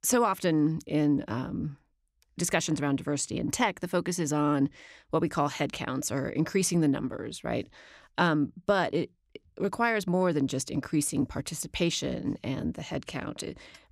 so often in um, discussions around diversity in tech the focus is on what we call headcounts or increasing the numbers right um, but it it requires more than just increasing participation and the headcount. It